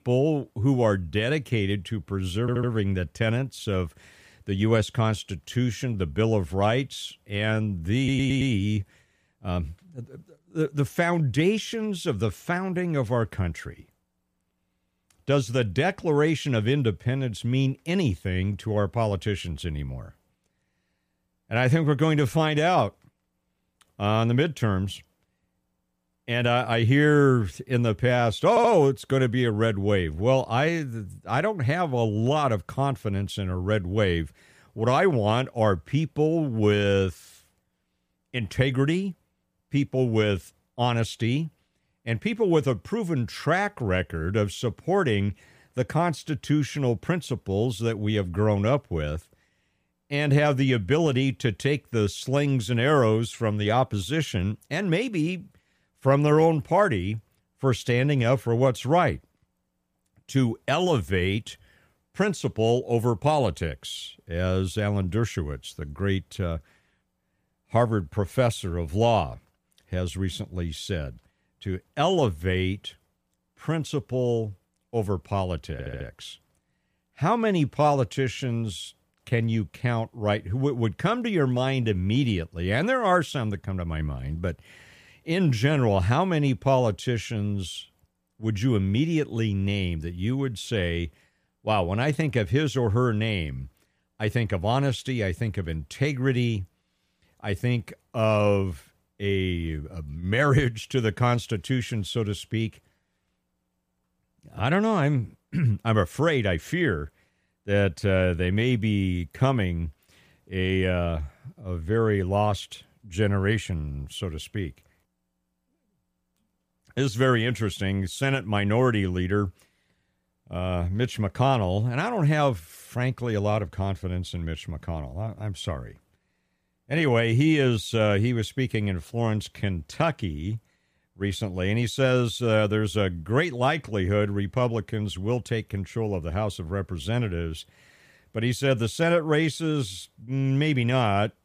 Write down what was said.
who are dedicated to preserving the tenets of the U.S. Constitution, the Bill of Rights, and the, um, the, the foundations of the founding of our country, does the Declaration of Independence mean anything to our politicians anymore? And I think we're going to find out on the midterms. And I hear in the past, oh, it's going to be a red wave. Well, I I don't have a lot of confidence in a red wave. What I want are people with integrity, people with honesty, and people with a proven track record of supporting the constitutional principles that we have grown up with, and have the ability to take the slings and arrows from the opposition, and maybe. From their own party for standing up for what's right. To elevate principle over politics, as Alan Dershowitz, the great uh, Harvard professor of law, has recently said to elevate principle over politics. How many politicians can you count right who would come to your mind immediately? And there are some that come to my mind, but. In general, how many politicians would you immediately name that you would say, wow, when I think of his or her name, I think of honesty, I think of integrity, I think of a, a marriage to the Constitution, so to speak? I don't know. I'm, I'm afraid, I fear that uh, they may be coming a, uh, a very lost generation, so to speak. Is very interesting. Senate Minority Leader uh, Mitch McConnell, and I don't have, frankly, a lot of confidence in Mitch McConnell. I- I'm sorry. Anyway, he is. Uh, he was speaking in Florence, Kentucky, recently, and he says uh, there's a great likelihood Republicans will take control of the House of Representatives, but he said the Senate races maybe not.